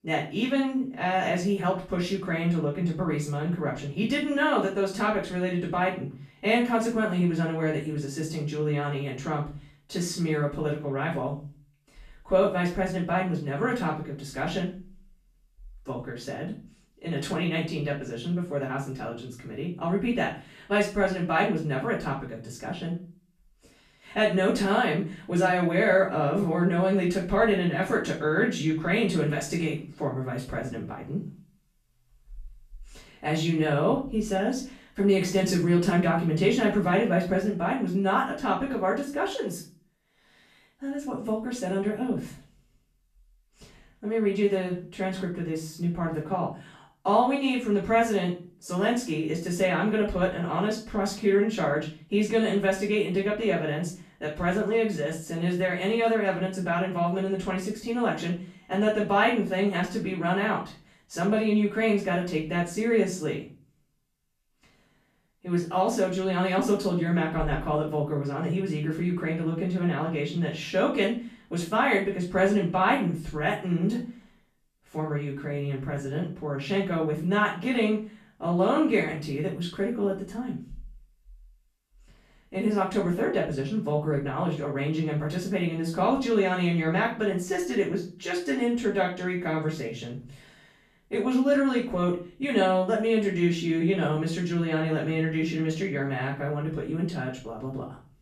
that even uh, as he helped push Ukraine to look into Burisma and corruption, he didn't know that those topics related to Biden, and consequently he was unaware that he was assisting Giuliani and Trump to smear a political rival. "Quote, Vice President Biden was never a topic of discussion," Volker said in a 2019 deposition before the House Intelligence Committee. I'll repeat that. "Vice President Biden was never a topic of discussion." at no time was i aware of or knowingly took part in an effort to urge ukraine to investigate former vice president biden as you know he says from the extensive real-time documentation i provided vice president biden was not a topic of our discussions that is what volker said under oath let me read you the transcript of this new part of the call all we need from the president Zelensky is to say, I'm going to put an honest prosecutor in charge. He's going to investigate and dig up the evidence that presently exists. And is there any other evidence about involvement in the 2016 election? And that the Biden thing has to be run out. Somebody in Ukraine's got to take that seriously. He was also, Giuliani also told Yermak on that call that Volker was on that he was eager for Ukraine to look into an allegation that Shokin was fired because President Biden threatened former Ukrainian President Poroshenko with not getting a loan guarantee that was critical at the time. in his october 3rd deposition, volker acknowledged arranging and participating in this call with giuliani and yermak, but insisted it was just an introductory conversation. it was literally, quote, you know, let me introduce you, you know, mr. giuliani, let me introduce you to mr. yermak, i want to put you in touch, blah, blah, blah.